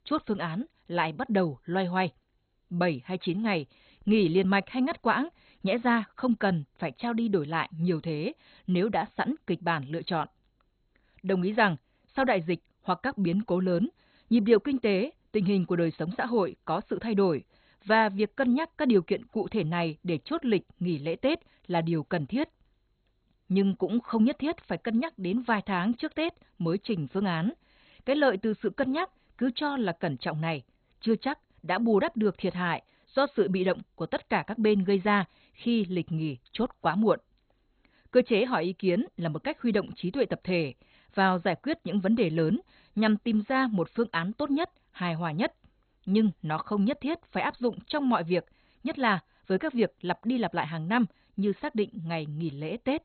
chốt phương án lại bắt đầu loay hoay. 7 hay 9 ngày, nghỉ liền mạch hay ngắt quãng, nhẽ ra không cần phải trao đi đổi lại nhiều thế nếu đã sẵn kịch bản lựa chọn. Đồng ý rằng, sau đại dịch hoặc các biến cố lớn, nhịp điều kinh tế, tình hình của đời sống xã hội có sự thay đổi và việc cân nhắc các điều kiện cụ thể này để chốt lịch nghỉ lễ Tết là điều cần thiết nhưng cũng không nhất thiết phải cân nhắc đến vài tháng trước Tết mới trình phương án. Cái lợi từ sự cân nhắc cứ cho là cẩn trọng này, chưa chắc đã bù đắp được thiệt hại do sự bị động của tất cả các bên gây ra khi lịch nghỉ chốt quá muộn. Cơ chế hỏi ý kiến là một cách huy động trí tuệ tập thể vào giải quyết những vấn đề lớn nhằm tìm ra một phương án tốt nhất, hài hòa nhất. Nhưng nó không nhất thiết phải áp dụng trong mọi việc, nhất là với các việc lặp đi lặp lại hàng năm như xác định ngày nghỉ lễ Tết